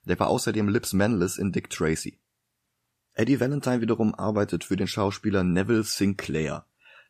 der war außerdem Lips Manless in Dick Tracy. Eddie Valentine wiederum arbeitet für den Schauspieler Neville Sinclair.